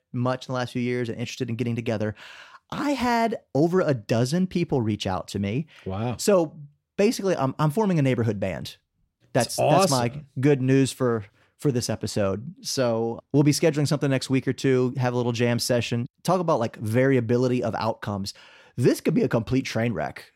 much in the last few years, and interested in getting together? I had over a dozen people reach out to me. Wow! So basically, I'm, I'm forming a neighborhood band. That's, that's, awesome. that's my Good news for for this episode. So we'll be scheduling something next week or two. Have a little jam session. Talk about like variability of outcomes. This could be a complete train wreck.